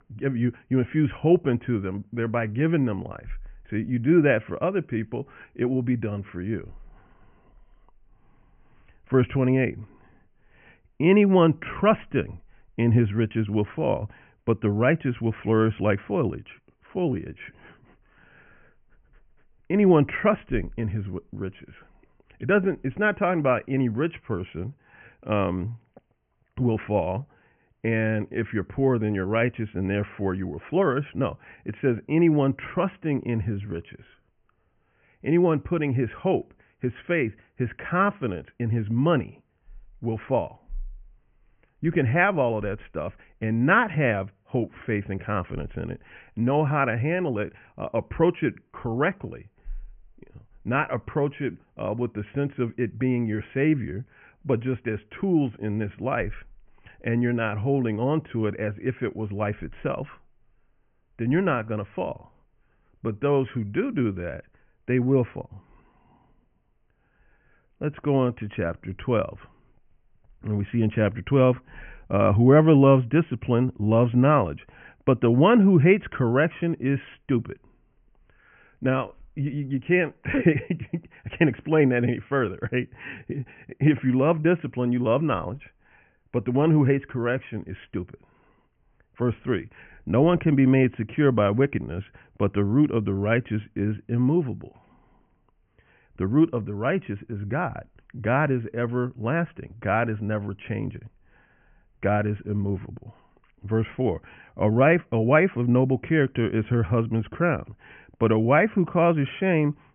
You you infuse hope into them, thereby giving them life. So you do that for other people, it will be done for you. Verse twenty-eight. Anyone trusting in his riches will fall, but the righteous will flourish like foliage. Foliage. Anyone trusting in his riches, it doesn't. It's not talking about any rich person um, will fall. And if you're poor, then you're righteous, and therefore you will flourish. No, it says anyone trusting in his riches, anyone putting his hope, his faith, his confidence in his money, will fall. You can have all of that stuff and not have hope, faith, and confidence in it. Know how to handle it. Uh, approach it correctly. You know, not approach it uh, with the sense of it being your savior, but just as tools in this life. And you're not holding on to it as if it was life itself. Then you're not going to fall. But those who do do that, they will fall. Let's go on to chapter 12 and we see in chapter 12 uh, whoever loves discipline loves knowledge but the one who hates correction is stupid now you, you can't i can't explain that any further right if you love discipline you love knowledge but the one who hates correction is stupid verse 3 no one can be made secure by wickedness but the root of the righteous is immovable the root of the righteous is god God is everlasting. God is never changing. God is immovable. Verse 4 a wife, a wife of noble character is her husband's crown, but a wife who causes shame